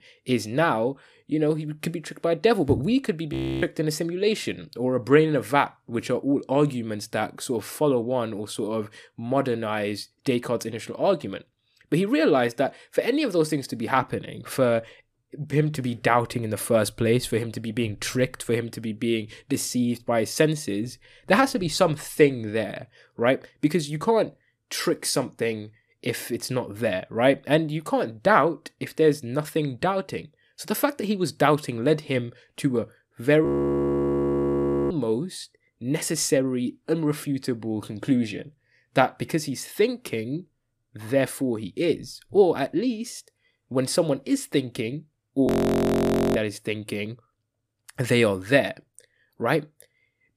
is now, you know, he could be tricked by a devil. But we could be being tricked in a simulation, or a brain in a vat, which are all arguments that sort of follow one or sort of modernise Descartes' initial argument. But he realised that for any of those things to be happening, for him to be doubting in the first place, for him to be being tricked, for him to be being deceived by his senses, there has to be something there. Right? Because you can't trick something if it's not there, right? And you can't doubt if there's nothing doubting. So the fact that he was doubting led him to a very almost necessary, unrefutable conclusion that because he's thinking, therefore he is. Or at least when someone is thinking, or that is thinking, they are there, right?